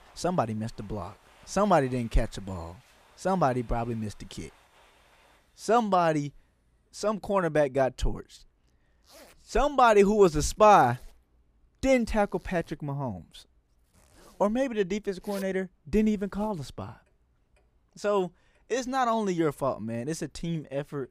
somebody missed a block. Somebody didn't catch a ball. Somebody probably missed a kick. Somebody some cornerback got torched. Somebody who was a spy didn't tackle Patrick Mahomes. Or maybe the defensive coordinator didn't even call the spy so it's not only your fault man it's a team effort